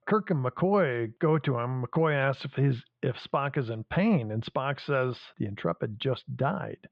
Kirk and McCoy go to him. McCoy asks if, he's, if Spock is in pain, and Spock says, The Intrepid just died.